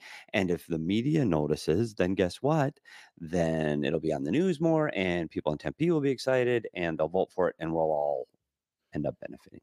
And if the media notices, then guess what? Then it'll be on the news more and people in tempe will be excited and they'll vote for it and we'll all end up